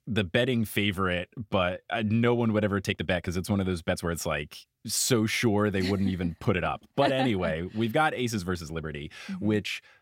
the betting favorite, but uh, no one would ever take the bet because it's one of those bets where it's like so sure they wouldn't even put it up. But anyway, we've got Aces versus Liberty, mm-hmm. which.